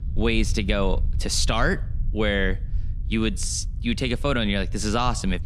ways to go to start where you would you would take a photo and you're like, "This is awesome." If